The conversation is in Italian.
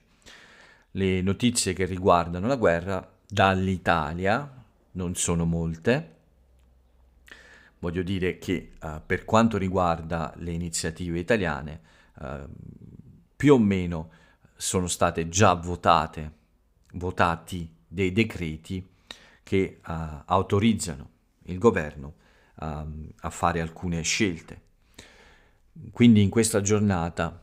le notizie che riguardano la guerra dall'italia non sono molte voglio dire che eh, per quanto riguarda le iniziative italiane eh, più o meno sono state già votate votati dei decreti che uh, autorizzano il governo uh, a fare alcune scelte. Quindi in questa giornata